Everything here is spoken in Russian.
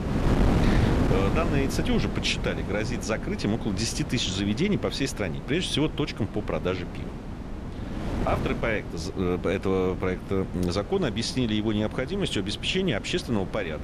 Данная инициатива уже подсчитали, грозит закрытием около 10 тысяч заведений по всей стране, прежде всего, точкам по продаже пива. Авторы проекта, этого проекта закона объяснили его необходимостью обеспечения общественного